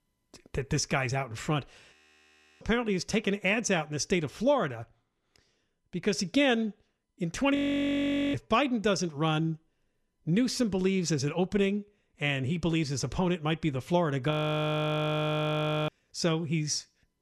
that this guy's out in front. apparently has taken ads out in the state of Florida because, again, in 2024, if Biden doesn't run, Newsom believes there's an opening and he believes his opponent might be the Florida governor, So he's